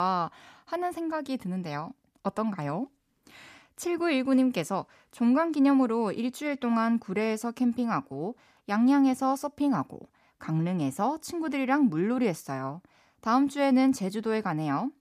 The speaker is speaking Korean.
하는 생각이 드는데요. 어떤가요? 7919님께서 종강 기념으로 일주일 동안 구례에서 캠핑하고, 양양에서 서핑하고, 강릉에서 친구들이랑 물놀이 했어요. 다음 주에는 제주도에 가네요.